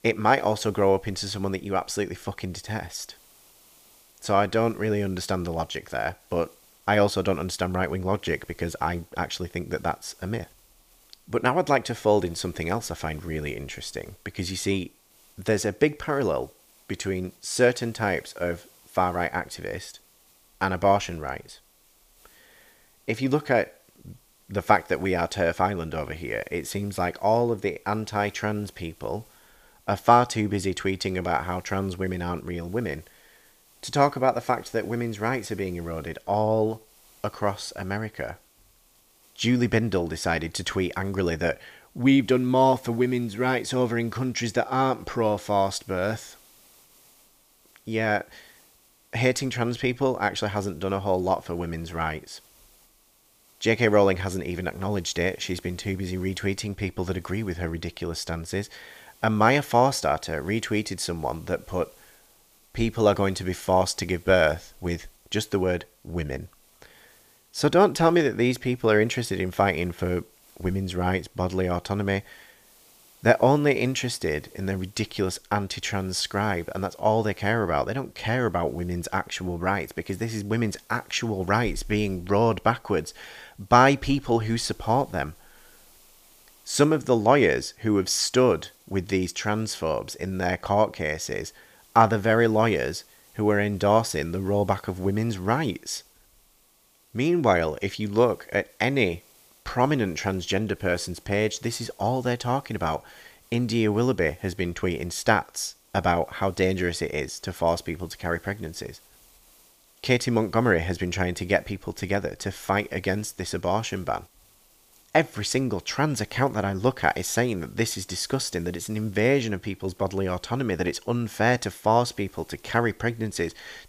it might also grow up into someone that you absolutely fucking detest. So I don't really understand the logic there. But I also don't understand right-wing logic because I actually think that that's a myth. But now I'd like to fold in something else I find really interesting because you see, there's a big parallel between certain types of far-right activist and abortion rights. If you look at the fact that we are Turf Island over here, it seems like all of the anti trans people are far too busy tweeting about how trans women aren't real women to talk about the fact that women's rights are being eroded all across America. Julie Bindle decided to tweet angrily that we've done more for women's rights over in countries that aren't pro forced birth. Yeah, hating trans people actually hasn't done a whole lot for women's rights. J.K. Rowling hasn't even acknowledged it. She's been too busy retweeting people that agree with her ridiculous stances. And Maya Forstarter retweeted someone that put, people are going to be forced to give birth with just the word women. So don't tell me that these people are interested in fighting for women's rights, bodily autonomy. They're only interested in the ridiculous anti-trans And that's all they care about. They don't care about women's actual rights. Because this is women's actual rights being broad backwards. By people who support them. Some of the lawyers who have stood with these transphobes in their court cases are the very lawyers who are endorsing the rollback of women's rights. Meanwhile, if you look at any prominent transgender person's page, this is all they're talking about. India Willoughby has been tweeting stats about how dangerous it is to force people to carry pregnancies katie montgomery has been trying to get people together to fight against this abortion ban. every single trans account that i look at is saying that this is disgusting, that it's an invasion of people's bodily autonomy, that it's unfair to force people to carry pregnancies,